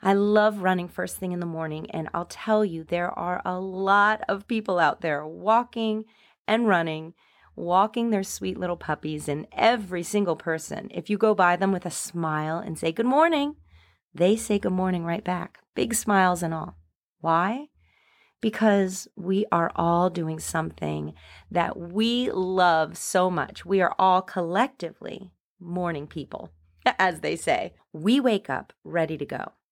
I love running first thing in the morning. And I'll tell you, there are a lot of people out there walking and running walking their sweet little puppies and every single person if you go by them with a smile and say good morning they say good morning right back big smiles and all why because we are all doing something that we love so much we are all collectively morning people as they say we wake up ready to go